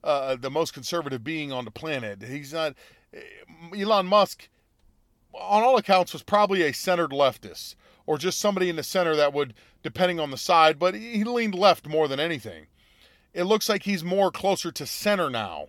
the most conservative being on the planet. He's not Elon Musk. On all accounts, was probably a centered leftist or just somebody in the center that would, depending on the side. But he leaned left more than anything. It looks like he's more closer to center now,